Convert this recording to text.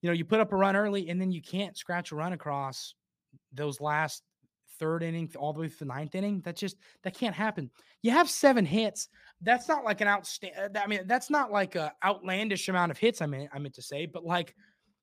you know, you put up a run early and then you can't scratch a run across those last. Third inning all the way to the ninth inning. That just that can't happen. You have seven hits. That's not like an outstand I mean, that's not like a outlandish amount of hits. I meant I meant to say, but like